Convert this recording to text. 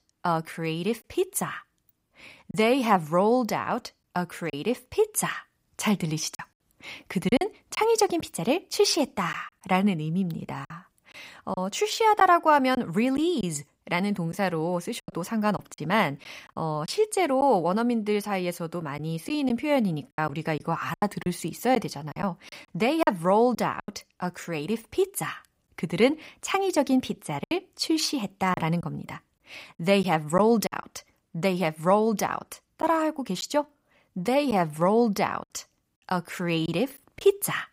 a creative pizza. They have rolled out a creative pizza. 잘 들리시죠? 그들은 창의적인 피자를 출시했다라는 의미입니다. 어, 출시하다라고 하면 release. 라는 동사로 쓰셔도 상관없지만 어, 실제로 원어민들 사이에서도 많이 쓰이는 표현이니까 우리가 이거 알아들을 수 있어야 되잖아요. They have rolled out a creative pizza. 그들은 창의적인 피자를 출시했다라는 겁니다. They have rolled out. They have rolled out. 따라하고 계시죠? They have rolled out a creative pizza.